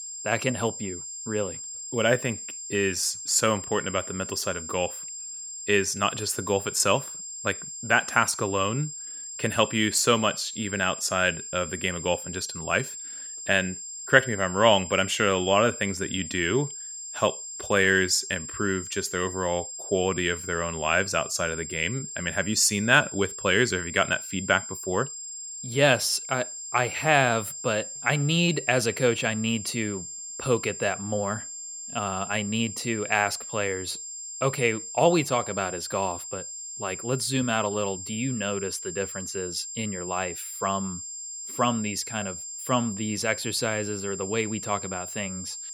that can help you really what i think is so important about the mental side of golf is not just the golf itself like that task alone can help you so much even outside of the game of golf and just in life and correct me if i'm wrong but i'm sure a lot of the things that you do help players improve just the overall quality of their own lives outside of the game i mean have you seen that with players or have you gotten that feedback before yes i i have but i need as a coach i need to poke at that more uh, i need to ask players okay all we talk about is golf but like let's zoom out a little do you notice the differences in your life from from these kind of from these exercises or the way we talk about things